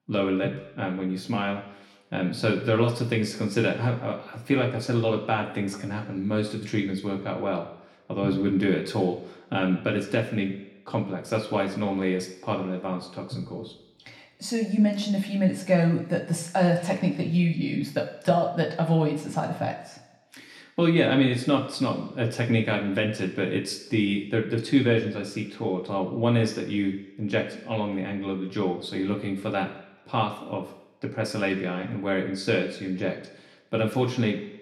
lower lip um, when you smile. Um, so there are lots of things to consider. I feel like I've said a lot of bad things can happen. Most of the treatments work out well, otherwise we wouldn't do it at all. Um, but it's definitely complex. That's why it's normally as part of an advanced toxin course. So you mentioned a few minutes ago that this uh, technique that you use that that avoids the side effects. Well yeah, I mean it's not it's not a technique I've invented but it's the, the the two versions I see taught are one is that you inject along the angle of the jaw so you're looking for that path of depressor labii and where it inserts you inject. But unfortunately